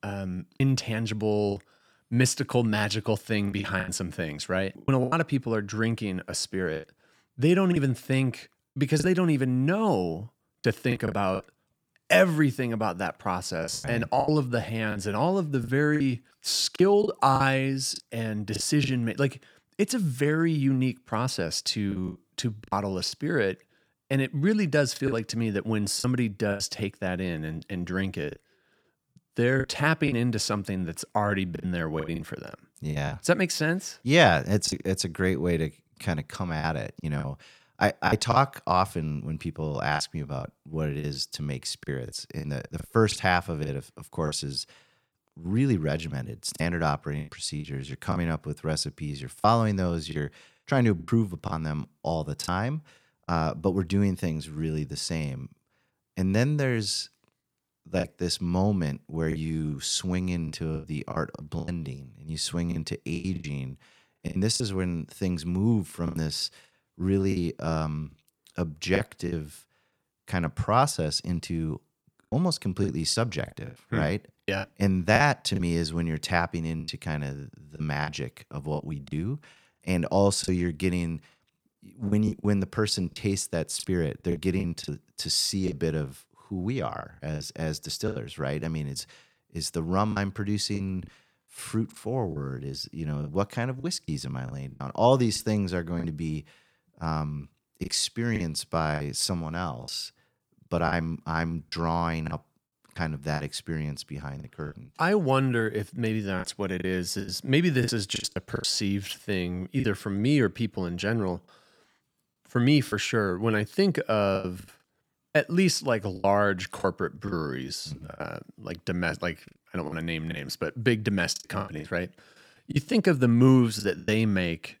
um, intangible mystical magical thing behind some things, right? When a lot of people are drinking a spirit, they don't even think because they don't even know to think about everything about that process right. and all of the hands and all of the very skilled eyes and decision made. Like it's a very unique process to to bottle a spirit. And it really does feel like to me that when somebody does take that in and, and drink it, they're tapping into something that's already been there waiting for them. Yeah. Does that make sense? Yeah, it's a, it's a great way to kind of come at it. You know, I, I talk often when people ask me about what it is to make spirits, and the, the first half of it, of, of course, is really regimented, standard operating procedures. You're coming up with recipes, you're following those, you're trying to improve upon them all the time. Uh, but we're doing things really the same. And then there's like this moment where you swing into the art of blending and you swing into aging. And this is when things move from this really um, objective kind of process into almost completely subjective, right? Hmm. Yeah. And that to me is when you're tapping into kind of the magic of what we do. And also you're getting. When you, when the person tastes that spirit, they're getting to to see a bit of who we are as as distillers, right? I mean, is it's the rum I'm producing fruit forward? Is you know what kind of whiskeys am I laying down? All these things are going to be um, experienced by someone else, but I'm I'm drawing up kind of that experience behind the curtain. I wonder if maybe that's what it is. Is maybe this is just a perceived thing, either for me or people in general. For me, for sure, when I think of at least like large corporate breweries, mm-hmm. uh, like domestic, like I don't want to name names, but big domestic companies, right? You think of the moves that they make